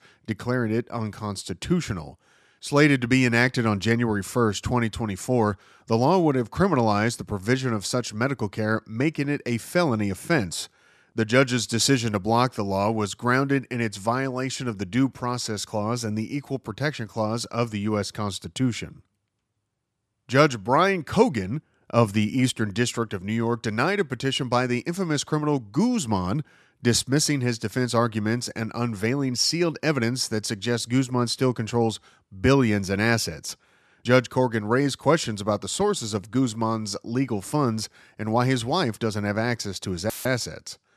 declaring it unconstitutional. Slated to be enacted on January 1, 2024, the law would have criminalized the provision of such medical care, making it a felony offense. The judge's decision to block the law was grounded in its violation of the Due Process Clause and the Equal Protection Clause of the U.S. Constitution. Judge Brian Cogan. Of the Eastern District of New York denied a petition by the infamous criminal Guzman, dismissing his defense arguments and unveiling sealed evidence that suggests Guzman still controls billions in assets. Judge Corgan raised questions about the sources of Guzman's legal funds and why his wife doesn't have access to his assets.